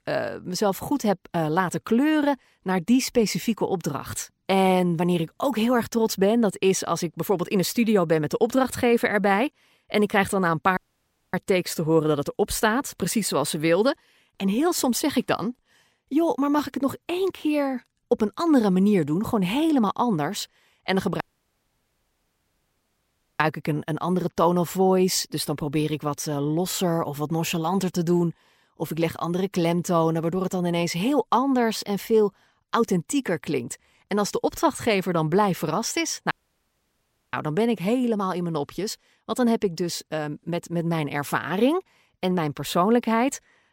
uh, mezelf goed heb uh, laten kleuren naar die specifieke opdracht. En wanneer ik ook heel erg trots ben, dat is als ik bijvoorbeeld in de studio ben met de opdrachtgever erbij en ik krijg dan na een paar takes te horen dat het erop staat, precies zoals ze wilde. En heel soms zeg ik dan, joh, maar mag ik het nog één keer op een andere manier doen, gewoon helemaal anders. En dan gebruik ik een, een andere tone of voice. Dus dan probeer ik wat uh, losser of wat nonchalanter te doen. Of ik leg andere klemtonen, waardoor het dan ineens heel anders... en veel authentieker klinkt. En als de opdrachtgever dan blij verrast is... nou, dan ben ik helemaal in mijn opjes. Want dan heb ik dus uh, met, met mijn ervaring en mijn persoonlijkheid...